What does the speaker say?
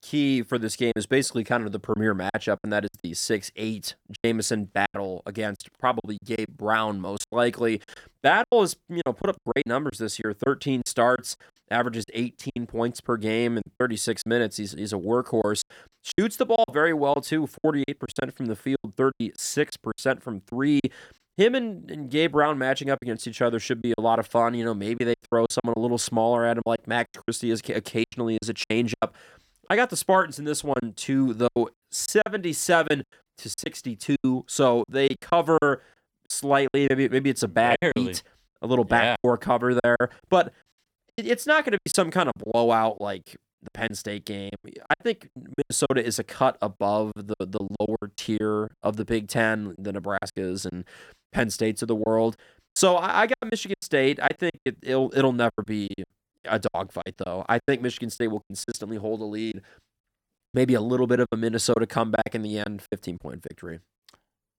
key for this game is basically kind of the premier matchup and that is the 6-8 jameson battle against probably gabe brown most likely battle has you know put up great numbers this year 13 starts averages 18 points per game in 36 minutes he's, he's a workhorse shoots the ball very well too 48% from the field 36% from three him and, and gabe brown matching up against each other should be a lot of fun you know maybe they throw someone a little smaller at him like max christie is, occasionally is a change up I got the Spartans in this one too, though seventy-seven to sixty-two, so they cover slightly. Maybe maybe it's a bad Barely. beat, a little backdoor yeah. cover there, but it, it's not going to be some kind of blowout like the Penn State game. I think Minnesota is a cut above the, the lower tier of the Big Ten, the Nebraskas and Penn States of the world. So I, I got Michigan State. I think it, it'll it'll never be. A dog fight, though. I think Michigan State will consistently hold a lead. maybe a little bit of a Minnesota comeback in the end, fifteen point victory.